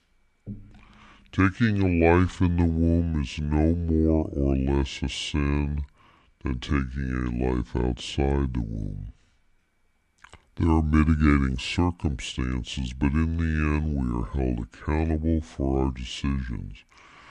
Taking a life in the womb is no more or less a sin than taking a life outside the womb there are mitigating circumstances but in the end we are held accountable for our decisions